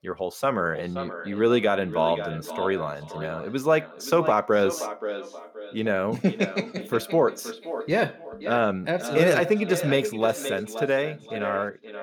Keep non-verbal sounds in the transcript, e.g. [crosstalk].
your whole summer and you you really got involved in the storylines, you know. It was like soap operas, you know, [laughs] for sports. Yeah. Um Absolutely. It, I think it just makes less sense today in our